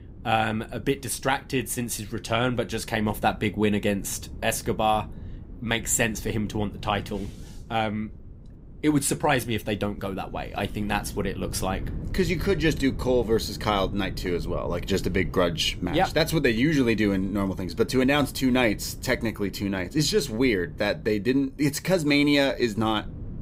um, a bit distracted since his return, but just came off that big win against escobar, makes sense for him to want the title. Um, it would surprise me if they don't go that way. i think that's what it looks like. Because you could just do Cole versus Kyle night two as well, like just a big grudge match. Yep. That's what they usually do in normal things. But to announce two nights, technically two nights, it's just weird that they didn't. It's because Mania is not